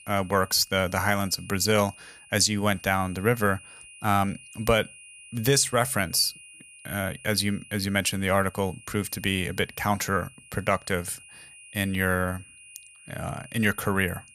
uh, works the the Highlands of Brazil as you went down the river um, but this reference, uh, as you as you mentioned, the article proved to be a bit counterproductive in your uh, in your career